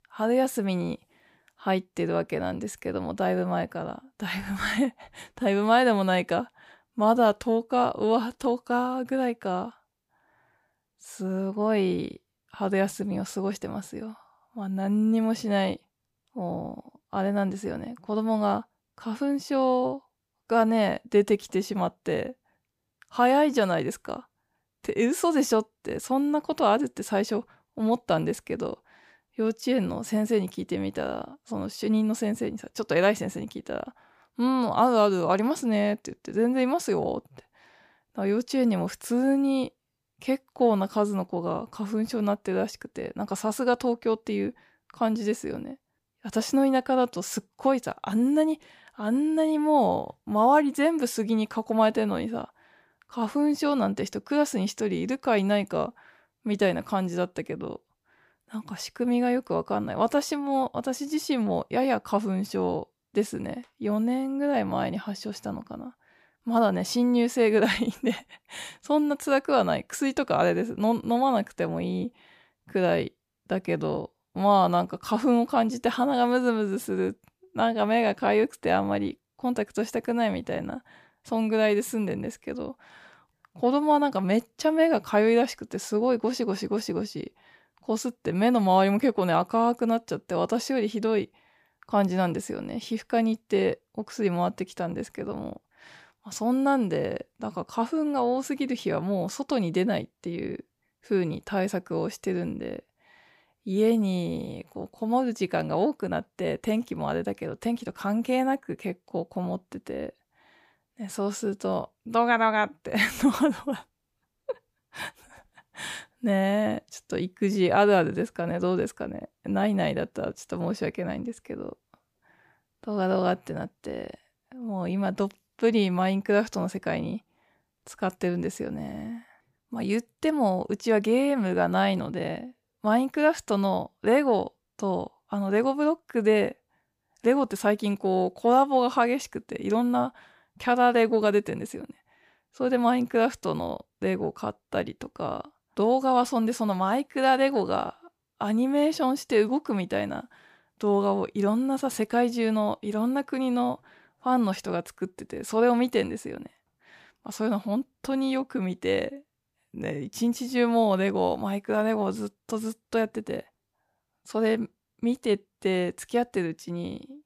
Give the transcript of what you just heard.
春休みに、入ってるわけなんですけども、だいぶ前から、だいぶ前、だいぶ前でもないか。まだ10日、うわ、10日ぐらいか。すごい、春休みを過ごしてますよ。まあ、何にもしない、もう、あれなんですよね。子供が、花粉症がね、出てきてしまって、早いじゃないですか。って、嘘でしょって、そんなことあるって最初思ったんですけど。幼稚園の先生に聞いてみたら、その主任の先生にさ、ちょっと偉い先生に聞いたら、うん、あるある、ありますねって言って、全然いますよって。だから幼稚園にも普通に結構な数の子が花粉症になってるらしくて、なんかさすが東京っていう感じですよね。私の田舎だとすっごいさ、あんなに、あんなにもう、周り全部杉に囲まれてるのにさ、花粉症なんて人、クラスに一人いるかいないか、みたいな感じだったけど、なんか仕組みがよくわかんない。私も、私自身もやや花粉症ですね。4年ぐらい前に発症したのかな。まだね、新入生ぐらいんで 、そんな辛くはない。薬とかあれですの。飲まなくてもいいくらいだけど、まあなんか花粉を感じて鼻がむずむずする。なんか目が痒くてあんまりコンタクトしたくないみたいな。そんぐらいで済んでんですけど。子供はなんかめっちゃ目が痒いらしくて、すごいゴシゴシゴシゴシ。こすって目の周りも結構ね、赤くなっちゃって、私よりひどい感じなんですよね。皮膚科に行ってお薬回ってきたんですけども。まあ、そんなんで、なんから花粉が多すぎる日はもう外に出ないっていうふうに対策をしてるんで、家にこう、こもる時間が多くなって、天気もあれだけど、天気と関係なく結構こもってて、ね、そうすると、ドガドガって、ドガドガ。ねえ、ちょっと育児あるあるですかねどうですかねないないだったらちょっと申し訳ないんですけど。ドガドガってなって、もう今どっぷりマインクラフトの世界に使ってるんですよね。まあ言っても、うちはゲームがないので、マインクラフトのレゴと、あのレゴブロックで、レゴって最近こうコラボが激しくて、いろんなキャラレゴが出てんですよね。それでマインクラフトのレゴを買ったりとか、動画を遊んでそのマイクラレゴがアニメーションして動くみたいな動画をいろんなさ世界中のいろんな国のファンの人が作っててそれを見てんですよね。まあそういうの本当によく見てね、一日中もうレゴ、マイクラレゴをずっとずっとやっててそれ見てって付き合ってるうちに